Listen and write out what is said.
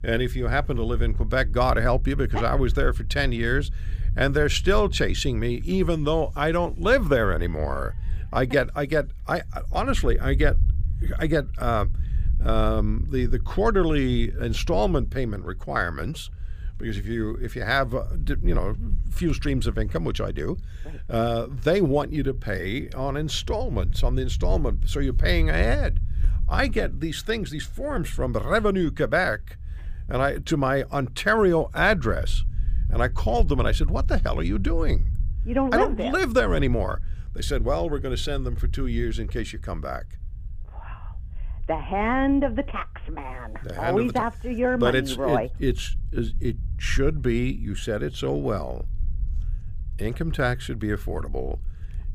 And if you happen to live in Quebec, God help you because I was there for 10 years and they're still chasing me even though I don't live there anymore. I get, I get, I honestly, I get, I get uh, um, the the quarterly installment payment requirements because if you if you have uh, you know a few streams of income, which I do, uh, they want you to pay on installments on the installment. So you're paying ahead. I get these things, these forms from Revenue Quebec, and I to my Ontario address. And I called them and I said, "What the hell are you doing? You don't I live don't there. live there anymore." They said, "Well, we're going to send them for two years in case you come back." The hand of the tax man. The Always ta- after your but money. It's, Roy. It, it's it should be, you said it so well, income tax should be affordable,